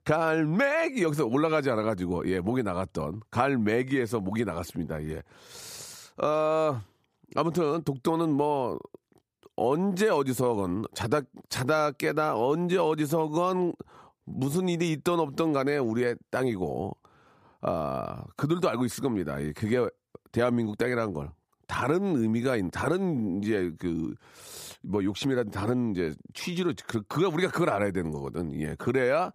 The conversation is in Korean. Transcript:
갈매기 여기서 올라가지 않아 가지고 예. 목이 나갔던. 갈매기에서 목이 나갔습니다. 예. 어 아, 아무튼 독도는 뭐 언제 어디서건 자다 자다 깨다 언제 어디서건 무슨 일이 있든없든간에 우리의 땅이고 아 어, 그들도 알고 있을 겁니다. 예, 그게 대한민국 땅이라는 걸 다른 의미가 있는 다른 이제 그뭐 욕심이라든 지 다른 이제 취지로 그, 그 우리가 그걸 알아야 되는 거거든. 예, 그래야